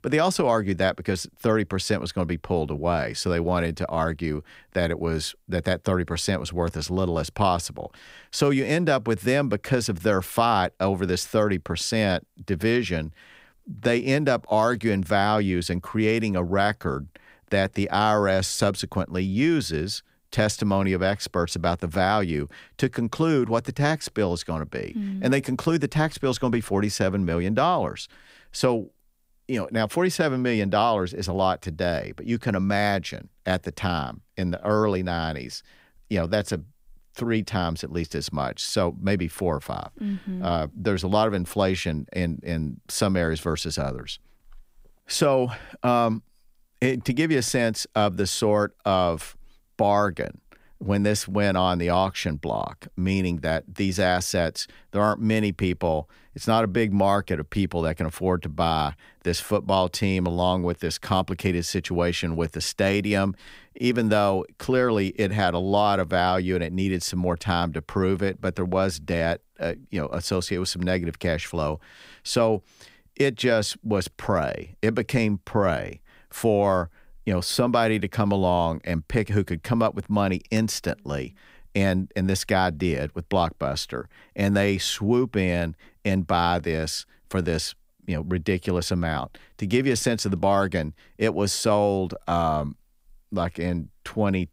But they also argued that because thirty percent was going to be pulled away. So they wanted to argue that it was that that 30 percent was worth as little as possible. So you end up with them because of their fight over this thirty percent division, they end up arguing values and creating a record that the irs subsequently uses testimony of experts about the value to conclude what the tax bill is going to be mm-hmm. and they conclude the tax bill is going to be $47 million so you know now $47 million is a lot today but you can imagine at the time in the early 90s you know that's a three times at least as much so maybe four or five mm-hmm. uh, there's a lot of inflation in in some areas versus others so um, it, to give you a sense of the sort of bargain when this went on the auction block, meaning that these assets, there aren't many people, it's not a big market of people that can afford to buy this football team along with this complicated situation with the stadium, even though clearly it had a lot of value and it needed some more time to prove it, but there was debt uh, you know, associated with some negative cash flow. So it just was prey, it became prey. For you know somebody to come along and pick who could come up with money instantly, and and this guy did with Blockbuster, and they swoop in and buy this for this you know ridiculous amount to give you a sense of the bargain. It was sold um, like in